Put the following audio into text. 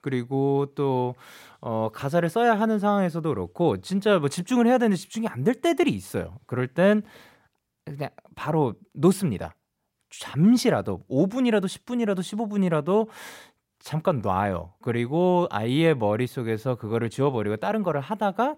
그리고 또, 어, 가사를 써야 하는 상황에서도 그렇고, 진짜 뭐 집중을 해야 되는데 집중이 안될 때들이 있어요. 그럴 땐 그냥 바로 놓습니다. 잠시라도, 5분이라도, 10분이라도, 15분이라도, 잠깐 놔요. 그리고 아이의 머릿속에서 그거를 지워버리고 다른 거를 하다가